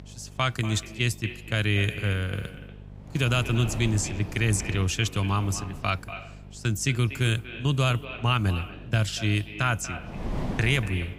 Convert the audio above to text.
și să facă niște chestii pe care uh, câteodată nu-ți vine să le crezi că reușește o mamă să le facă. Și sunt sigur că nu doar mamele, dar și tații trebuie